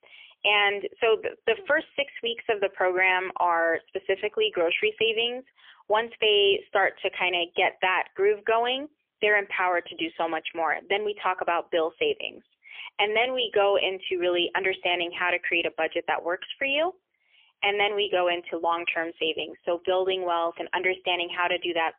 And so the first six weeks of the program are specifically grocery savings. Once they start to kind of get that groove going, they're empowered to do so much more. Then we talk about bill savings. And then we go into really understanding how to create a budget that works for you. And then we go into long term savings. So building wealth and understanding how to do that